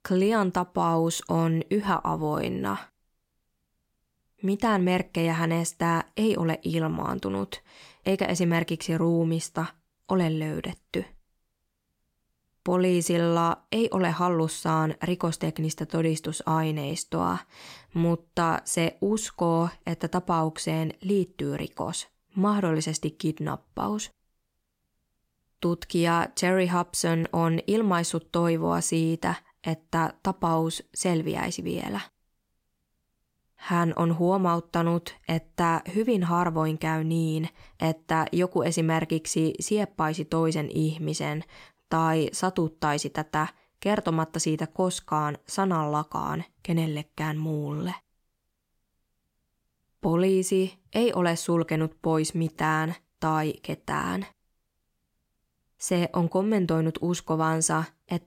Klian tapaus on yhä avoinna, mitään merkkejä hänestä ei ole ilmaantunut, eikä esimerkiksi ruumista ole löydetty. Poliisilla ei ole hallussaan rikosteknistä todistusaineistoa, mutta se uskoo, että tapaukseen liittyy rikos, mahdollisesti kidnappaus. Tutkija Jerry Hobson on ilmaissut toivoa siitä, että tapaus selviäisi vielä. Hän on huomauttanut, että hyvin harvoin käy niin, että joku esimerkiksi sieppaisi toisen ihmisen tai satuttaisi tätä kertomatta siitä koskaan sanallakaan kenellekään muulle. Poliisi ei ole sulkenut pois mitään tai ketään. Se on kommentoinut uskovansa,